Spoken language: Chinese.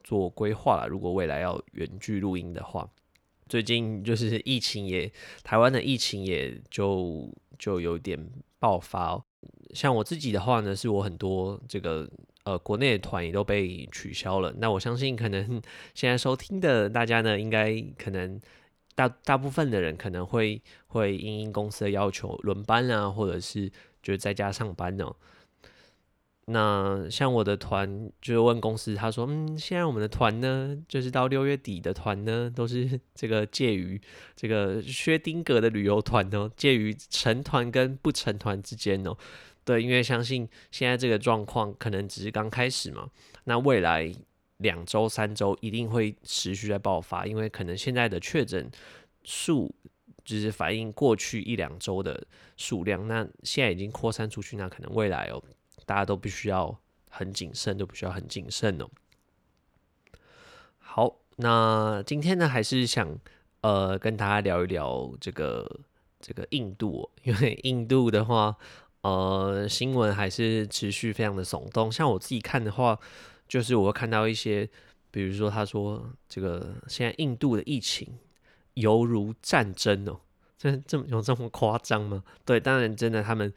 做规划了。如果未来要远距录音的话，最近就是疫情也，台湾的疫情也就就有点爆发、哦。像我自己的话呢，是我很多这个呃国内的团也都被取消了。那我相信可能现在收听的大家呢，应该可能。大大部分的人可能会会因应公司的要求轮班啊，或者是就是在家上班哦、喔。那像我的团就是问公司，他说，嗯，现在我们的团呢，就是到六月底的团呢，都是这个介于这个薛丁格的旅游团哦，介于成团跟不成团之间哦。对，因为相信现在这个状况可能只是刚开始嘛，那未来。两周、三周一定会持续在爆发，因为可能现在的确诊数就是反映过去一两周的数量。那现在已经扩散出去，那可能未来哦、喔，大家都必须要很谨慎，都必须要很谨慎哦、喔。好，那今天呢，还是想呃跟大家聊一聊这个这个印度、喔，因为印度的话，呃，新闻还是持续非常的耸动。像我自己看的话。就是我会看到一些，比如说他说这个现在印度的疫情犹如战争哦，这这么有这么夸张吗？对，当然真的他们